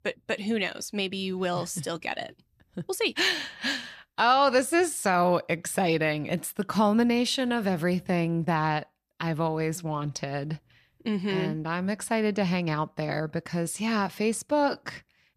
but but who knows maybe you will still get it we'll see oh this is so exciting it's the culmination of everything that i've always wanted mm-hmm. and i'm excited to hang out there because yeah facebook